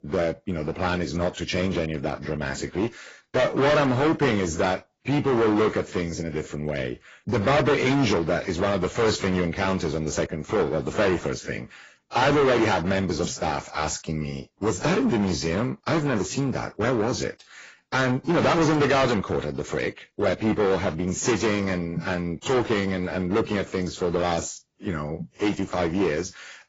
The you know, the plan is not to change any of that dramatically. But what I'm hoping is that people will look at things in a different way. The Barber Angel that is one of the first thing you encounter on the second floor, or well, the very first thing. I've already had members of staff asking me, "Was that in the museum? I've never seen that. Where was it?" And you know, that was in the garden court at the Frick where people have been sitting and, and talking and, and looking at things for the last you know 85 years.